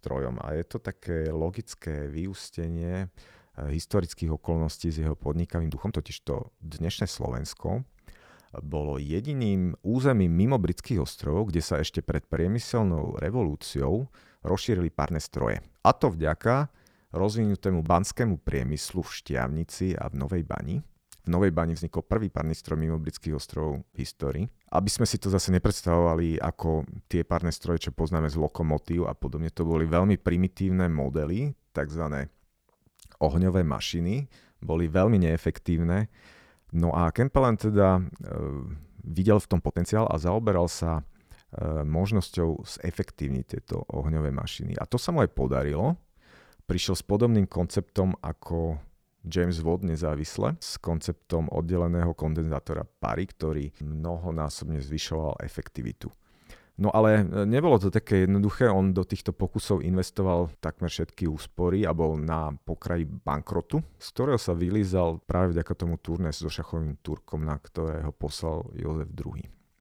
a je to také logické vyústenie historických okolností s jeho podnikavým duchom, totiž to dnešné Slovensko bolo jediným územím mimo britských ostrovov, kde sa ešte pred priemyselnou revolúciou rozšírili párne stroje. A to vďaka rozvinutému banskému priemyslu v Štiavnici a v Novej Bani. V Novej Bani vznikol prvý parný stroj mimo britských ostrovov v histórii. Aby sme si to zase nepredstavovali ako tie parné stroje, čo poznáme z lokomotív a podobne, to boli veľmi primitívne modely, takzvané ohňové mašiny, boli veľmi neefektívne. No a Kempelen teda e, videl v tom potenciál a zaoberal sa e, možnosťou zefektívniť tieto ohňové mašiny. A to sa mu aj podarilo, prišiel s podobným konceptom ako James Watt nezávisle s konceptom oddeleného kondenzátora pary, ktorý mnohonásobne zvyšoval efektivitu. No ale nebolo to také jednoduché, on do týchto pokusov investoval takmer všetky úspory a bol na pokraji bankrotu, z ktorého sa vylízal práve vďaka tomu turné so šachovým turkom, na ktorého poslal Jozef II.